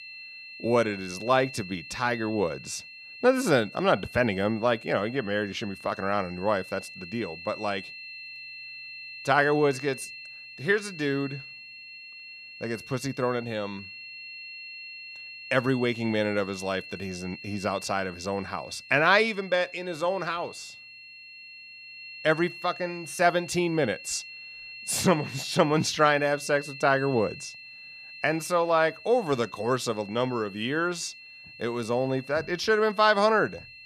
what it is like to be Tiger Woods. Now, this isn't, I'm not defending him. Like, you know, you get married, you shouldn't be fucking around on your wife. That's the deal. But, like, Tiger Woods gets, here's a dude that gets pussy thrown at him every waking minute of his life that he's, in, he's outside of his own house. And I even bet in his own house, every fucking 17 minutes. Someone's trying to have sex with Tiger Woods. And so, like, over the course of a number of years, it was only that it should have been 500.